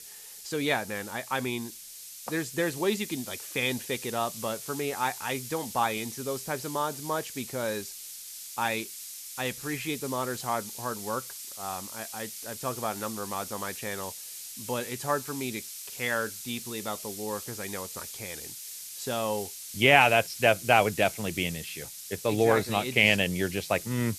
So yeah, man, I I mean there's there's ways you can like fanfic it up, but for me, I, I don't buy into those types of mods much because I I appreciate the modders' hard hard work. Um I, I I've talked about a number of mods on my channel, but it's hard for me to care deeply about the lore because I know it's not canon. So yeah, that's def- that would definitely be an issue. If the exactly. lore is not just, canon, you're just like, mm,